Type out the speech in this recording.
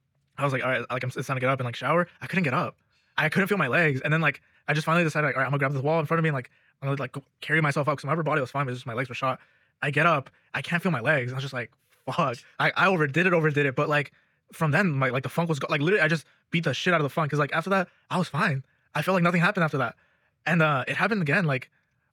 I was like, all right, like I'm it's time to get up and like shower. I couldn't get up, I couldn't feel my legs. And then like, I just finally decided, like, all right, I'm gonna grab this wall in front of me and like, I'm gonna like go carry myself up because my upper body was fine, but it was just my legs were shot. I get up, I can't feel my legs, and I was just like, fuck, I I overdid it, overdid it, but like from then my like the funk was go- like literally i just beat the shit out of the funk because like after that i was fine i felt like nothing happened after that and uh it happened again like